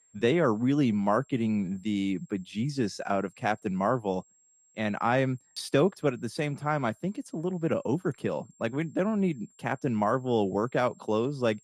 they are really marketing the bejesus out of Captain Marvel. And I'm stoked, but at the same time, I think it's a little bit of overkill. Like, we, they don't need Captain Marvel workout clothes. Like,